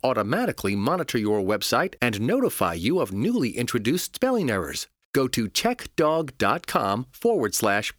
automatically monitor your website and notify you of newly introduced spelling errors. Go to checkdog.com forward slash